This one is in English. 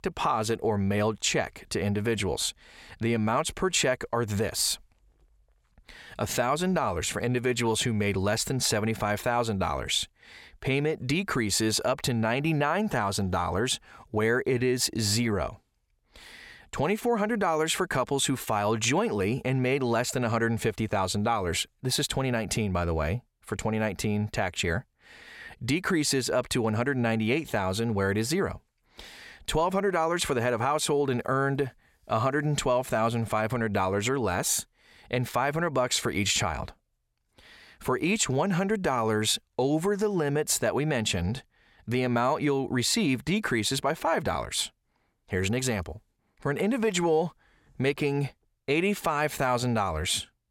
deposit or mailed check to individuals. The amounts per check are this. $1,000 for individuals who made less than $75,000. Payment decreases up to $99,000 where it is zero. $2,400 for couples who filed jointly and made less than $150,000. This is 2019, by the way, for 2019 tax year. Decreases up to 198000 where it is zero. $1,200 for the head of household and earned one hundred twelve thousand five hundred dollars or less and five hundred bucks for each child. For each one hundred dollars over the limits that we mentioned, the amount you'll receive decreases by five dollars. Here's an example. For an individual making eighty five thousand dollars,